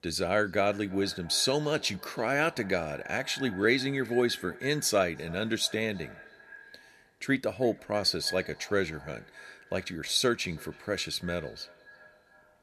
desire godly wisdom so much you cry out to god actually raising your voice for insight and understanding treat the whole process like a treasure hunt like you're searching for precious metals.